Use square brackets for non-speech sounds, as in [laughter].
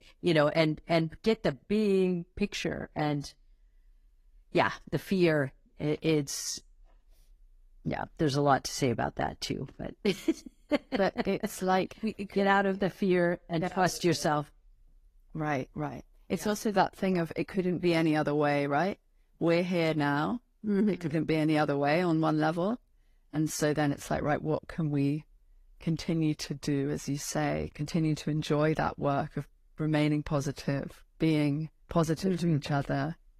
you know and and get the big picture and yeah the fear it, it's yeah there's a lot to say about that too but [laughs] but it's like we, it get, out get, get out of the fear and trust yourself right right it's yeah. also that thing of it couldn't be any other way right we're here now. It couldn't be any other way on one level. And so then it's like, right, what can we continue to do, as you say, continue to enjoy that work of remaining positive, being positive to each other,